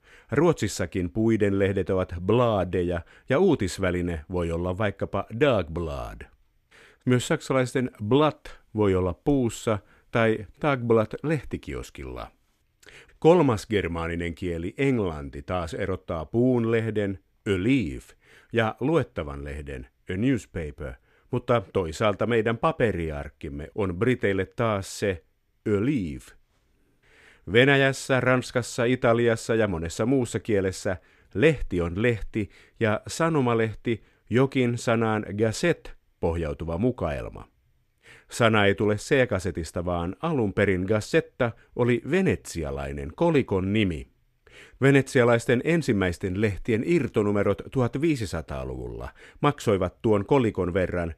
Ruotsissakin puiden lehdet ovat bladeja ja uutisväline voi olla vaikkapa darkblad. Myös saksalaisten blatt voi olla puussa tai tagblatt lehtikioskilla. Kolmas germaaninen kieli Englanti taas erottaa puun lehden a leaf ja luettavan lehden a newspaper, mutta toisaalta meidän paperiarkkimme on briteille taas se a leaf. Venäjässä, Ranskassa, Italiassa ja monessa muussa kielessä lehti on lehti ja sanomalehti jokin sanaan gazette pohjautuva mukaelma. Sana ei tule C-kasetista, vaan alun perin Gassetta oli venetsialainen kolikon nimi. Venetsialaisten ensimmäisten lehtien irtonumerot 1500-luvulla maksoivat tuon kolikon verran,